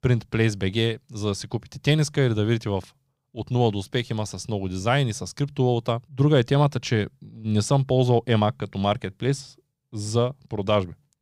Place BG, за да си купите тениска или да видите в от 0 до успех има с много дизайн и с криптовалута. Друга е темата, че не съм ползвал ема като маркетплейс за продажби.